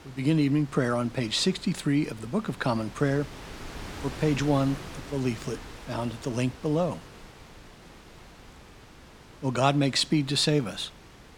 We begin evening prayer on page 63 of the Book of Common Prayer, or page 1 of the leaflet found at the link below. O God, make speed to save us.